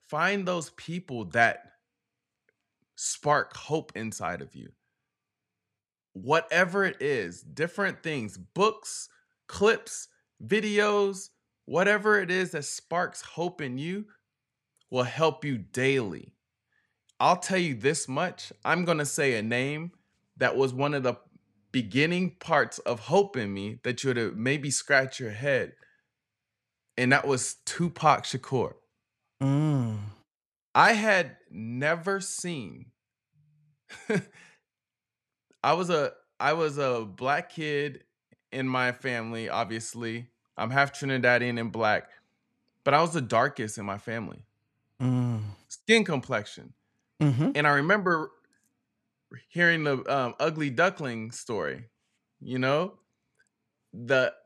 find those people that spark hope inside of you. Whatever it is, different things, books, clips, videos. Whatever it is that sparks hope in you, will help you daily. I'll tell you this much: I'm gonna say a name that was one of the beginning parts of hope in me that you would have maybe scratch your head, and that was Tupac Shakur. Mm. I had never seen. I was a I was a black kid in my family, obviously. I'm half Trinidadian and black, but I was the darkest in my family, mm. skin complexion, mm-hmm. and I remember hearing the um, ugly duckling story. You know, the